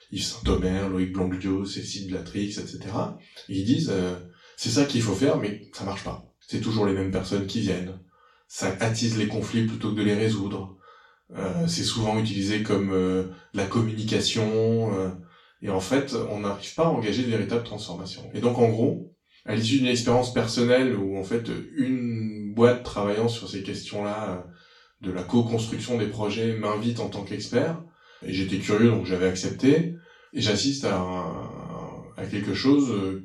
Yves Saint-Omer, Loïc Blanglios, Cécile Blatrix, etc. Et ils disent euh, c'est ça qu'il faut faire, mais ça marche pas. C'est toujours les mêmes personnes qui viennent. Ça attise les conflits plutôt que de les résoudre. Euh, c'est souvent utilisé comme euh, de la communication, euh, et en fait, on n'arrive pas à engager de véritables transformations. Et donc, en gros, à l'issue d'une expérience personnelle où, en fait, une boîte travaillant sur ces questions-là, de la co-construction des projets, m'invite en tant qu'expert, et j'étais curieux, donc j'avais accepté, et j'assiste à, un, à quelque chose